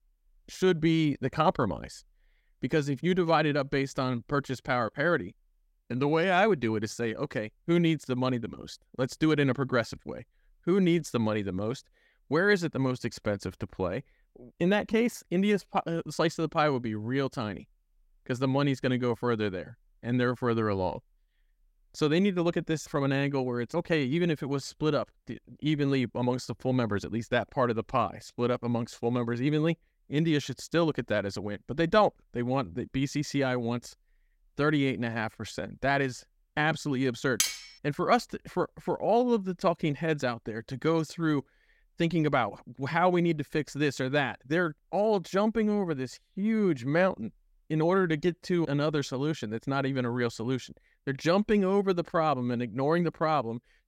should be the compromise, because if you divide it up based on purchase power parity, and the way I would do it is say, okay, who needs the money the most? Let's do it in a progressive way. Who needs the money the most? Where is it the most expensive to play? In that case, India's pie, uh, slice of the pie would be real tiny, because the money's going to go further there, and they're further along. So they need to look at this from an angle where it's okay, even if it was split up evenly amongst the full members, at least that part of the pie split up amongst full members evenly. India should still look at that as a win, but they don't. They want the BCCI wants thirty eight and a half percent. That is absolutely absurd. And for us, to, for for all of the talking heads out there to go through thinking about how we need to fix this or that, they're all jumping over this huge mountain in order to get to another solution that's not even a real solution they're jumping over the problem and ignoring the problem